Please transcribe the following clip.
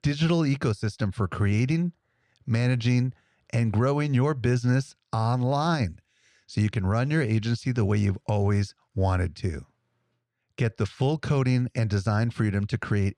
digital ecosystem for creating, managing, and growing your business online so you can run your agency the way you've always wanted to. Get the full coding and design freedom to create